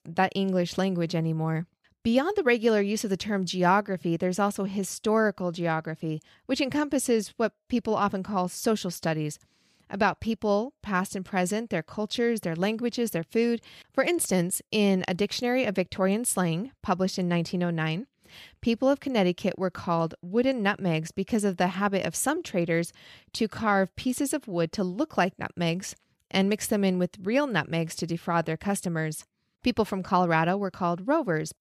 that english language anymore. beyond the regular use of the term geography, there's also historical geography, which encompasses what people often call social studies, about people, past and present, their cultures, their languages, their food, for instance, in a dictionary of victorian slang published in 1909. People of Connecticut were called wooden nutmegs because of the habit of some traders to carve pieces of wood to look like nutmegs and mix them in with real nutmegs to defraud their customers. People from Colorado were called rovers